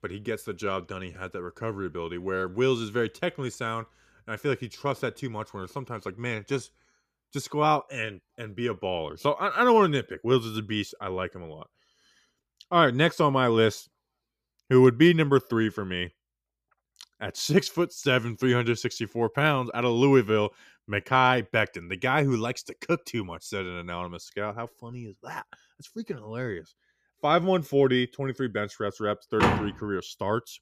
but he gets the job done. He had that recovery ability. Where Wills is very technically sound, and I feel like he trusts that too much. Where sometimes, like, man, just just go out and and be a baller. So I, I don't want to nitpick. Wills is a beast. I like him a lot. All right, next on my list. Who would be number three for me at six foot seven, 364 pounds out of Louisville? Mackay Beckton, the guy who likes to cook too much, said an anonymous scout. How funny is that? That's freaking hilarious. 5'140, 23 bench reps, reps, 33 career starts